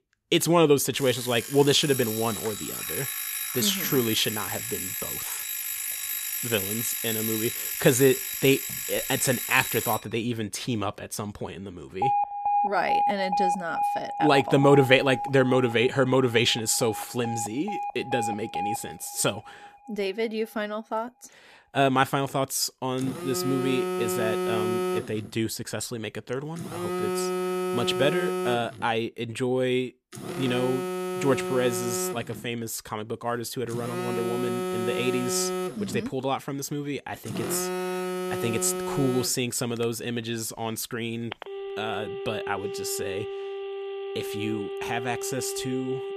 it's one of those situations like, well, this should have been one or the other. This mm-hmm. truly should not have been both villains in a movie because it they it, it's an afterthought that they even team up at some point in the movie right and it does not fit at like all. the motivate like their motivate her motivation is so flimsy it doesn't make any sense so david you final thoughts uh my final thoughts on this movie is that um if they do successfully make a third one i hope it's much better uh i enjoy you know george perez is like a famous comic book artist who had a run on wonder woman in the 80s which mm-hmm. they pulled a lot from this movie. I think it's, I think it's cool seeing some of those images on screen. Uh, but I would just say, if you have access to,